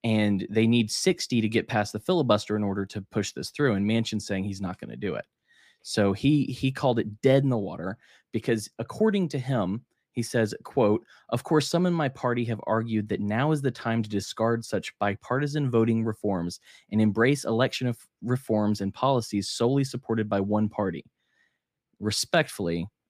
And they need 60 to get past the filibuster in order to push this through. And Manchin's saying he's not going to do it. So he, he called it dead in the water, because according to him, he says quote, "Of course, some in my party have argued that now is the time to discard such bipartisan voting reforms and embrace election of reforms and policies solely supported by one party." Respectfully,